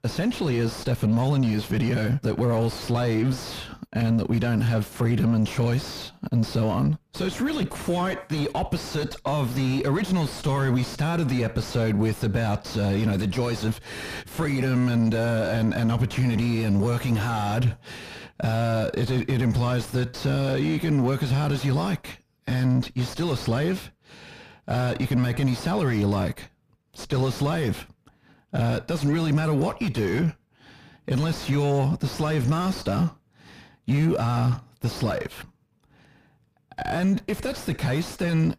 essentially as Stefan Molyneux's video that we're all slaves. And that we don't have freedom and choice and so on. So it's really quite the opposite of the original story we started the episode with about, uh, you know, the joys of freedom and, uh, and, and opportunity and working hard. Uh, it, it implies that uh, you can work as hard as you like and you're still a slave. Uh, you can make any salary you like, still a slave. Uh, it doesn't really matter what you do unless you're the slave master. You are the slave. And if that's the case, then